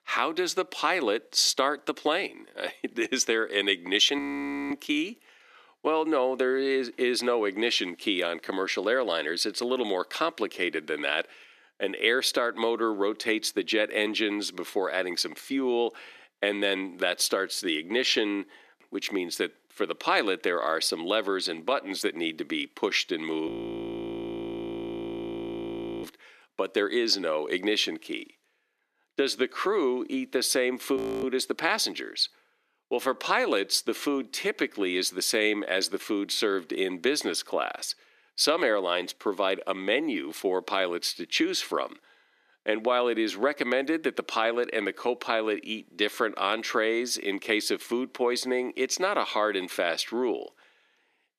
how does the pilot start the plane? Is there an ignition key? Well, no, there is, is no ignition key on commercial airliners, it's a little more complicated than that. An air start motor rotates the jet engines before adding some fuel, and then that starts the ignition, which means that for the pilot, there are some levers and buttons that need to be pushed and moved, but there is no ignition key. Does the crew eat the same food as the passengers? Well, for pilots, the food typically is the same as the food served in business class. Some airlines provide a menu for pilots to choose from. And while it is recommended that the pilot and the co pilot eat different entrees in case of food poisoning, it's not a hard and fast rule.